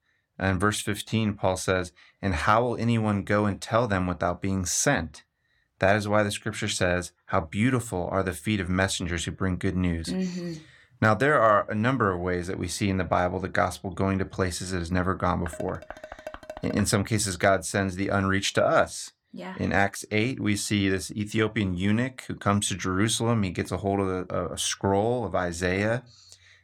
And in verse fifteen, Paul says, "And how will anyone go and tell them without being sent?" That is why the Scripture says, "How beautiful are the feet of messengers who bring good news." Mm-hmm. Now, there are a number of ways that we see in the Bible the gospel going to places it has never gone before. In, in some cases, God sends the unreached to us. Yeah. In Acts eight, we see this Ethiopian eunuch who comes to Jerusalem. He gets a hold of the, a, a scroll of Isaiah.